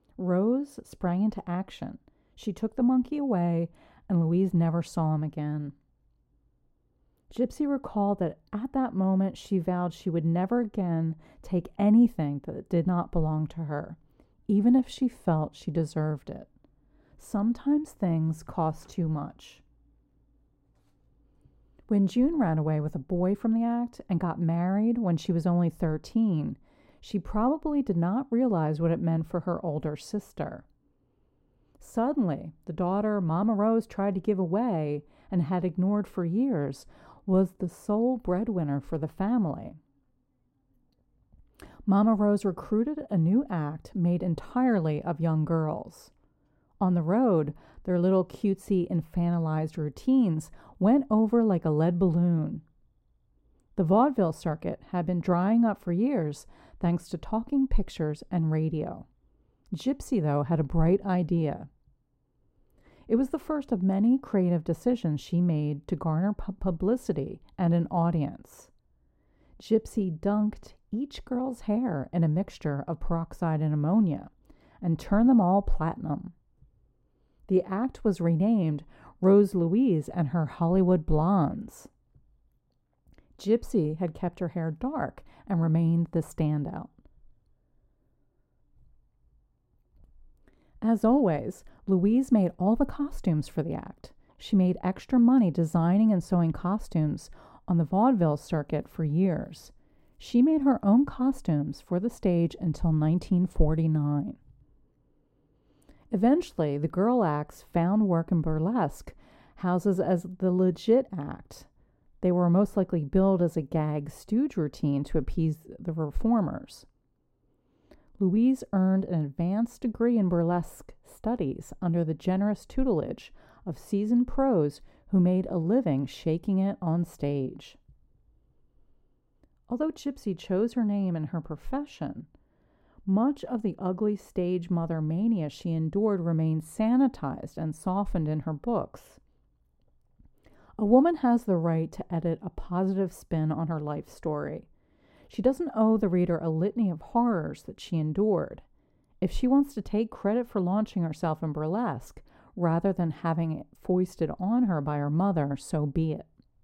Rose sprang into action. She took the monkey away, and Louise never saw him again. Gypsy recalled that at that moment she vowed she would never again take anything that did not belong to her, even if she felt she deserved it. Sometimes things cost too much. When June ran away with a boy from the act and got married when she was only 13, she probably did not realize what it meant for her older sister. Suddenly, the daughter Mama Rose tried to give away and had ignored for years was the sole breadwinner for the family. Mama Rose recruited a new act made entirely of young girls. On the road, their little cutesy infantilized routines went over like a lead balloon. The vaudeville circuit had been drying up for years thanks to talking pictures and radio. Gypsy, though, had a bright idea. It was the first of many creative decisions she made to garner pu- publicity and an audience. Gypsy dunked each girl's hair in a mixture of peroxide and ammonia and turned them all platinum. The act was renamed Rose Louise and Her Hollywood Blondes. Gypsy had kept her hair dark and remained the standout. As always, Louise made all the costumes for the act. She made extra money designing and sewing costumes on the vaudeville circuit for years. She made her own costumes for the stage until 1949. Eventually, the girl acts found work in burlesque houses as the legit act. They were most likely billed as a gag stooge routine to appease the reformers. Louise earned an advanced degree in burlesque studies under the generous tutelage of seasoned pros who made a living shaking it on stage. Although Gypsy chose her name and her profession, much of the ugly stage mother mania she endured remains sanitized and softened in her books. A woman has the right to edit a positive spin on her life story. She doesn't owe the reader a litany of horrors that she endured. If she wants to take credit for launching herself in burlesque rather than having it foisted on her by her mother, so be it.